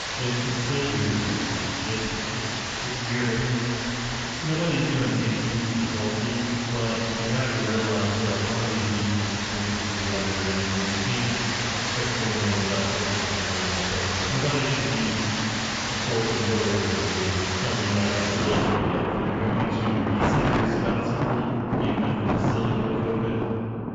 and and still doing that. It it's it's weird i mean nobody's going to make you be healthy but you have to realize that one of these things is connected to the other and you can't fix one thing without fixing something else so nobody should be of course and joe rogan's not doing this telling anybody how to live but if you're going to be serious about something even if it is silly like covid